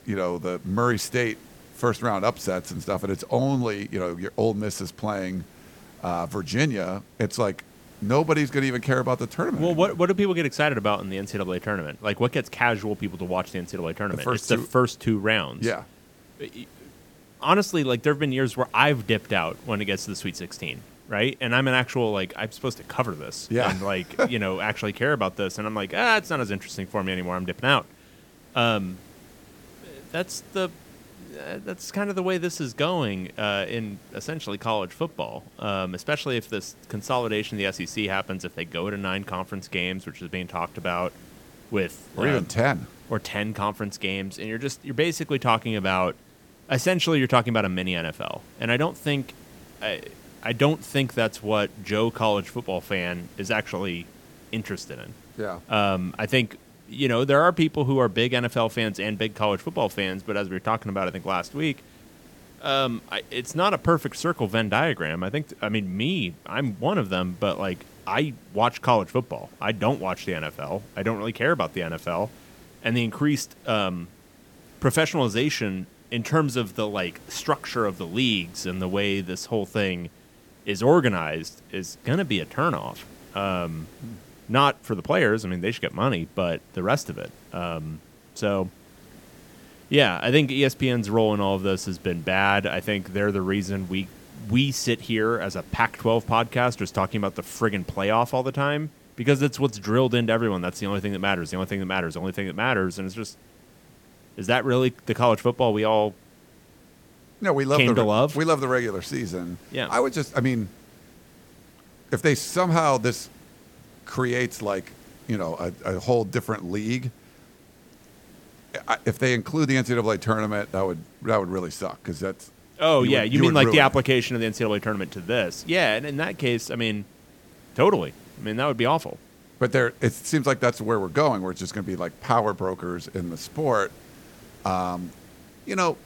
you know, the Murray State first round upsets and stuff, and it's only, you know, your old miss is playing uh, Virginia, it's like nobody's going to even care about the tournament. Well, what, what do people get excited about in the NCAA tournament? Like, what gets casual people to watch the NCAA tournament? The first it's two. the first two rounds. Yeah. Honestly, like, there have been years where I've dipped out when it gets to the Sweet 16. Right, and I'm an actual like I'm supposed to cover this and like you know actually care about this, and I'm like ah, it's not as interesting for me anymore. I'm dipping out. Um, that's the uh, that's kind of the way this is going. Uh, in essentially college football, um, especially if this consolidation of the SEC happens, if they go to nine conference games, which is being talked about, with or even ten or ten conference games, and you're just you're basically talking about essentially you're talking about a mini NFL, and I don't think I. I don't think that's what Joe college football fan is actually interested in, yeah um I think you know, there are people who are big NFL fans and big college football fans, but as we were talking about, I think last week, um I, it's not a perfect circle Venn diagram. I think th- I mean me, I'm one of them, but like I watch college football. I don't watch the NFL. I don't really care about the NFL and the increased um professionalization in terms of the like structure of the leagues and the way this whole thing is organized is going to be a turnoff um hmm. not for the players i mean they should get money but the rest of it um so yeah i think espn's role in all of this has been bad i think they're the reason we we sit here as a pac 12 podcasters talking about the friggin' playoff all the time because it's what's drilled into everyone that's the only thing that matters the only thing that matters the only thing that matters and it's just is that really the college football we all no, we love, the, to love. We love the regular season. Yeah, I would just. I mean, if they somehow this creates like you know a, a whole different league, if they include the NCAA tournament, that would that would really suck because that's. Oh you yeah, would, you, you mean like the application it. of the NCAA tournament to this? Yeah, and in that case, I mean, totally. I mean, that would be awful. But there, it seems like that's where we're going. Where it's just going to be like power brokers in the sport, Um, you know.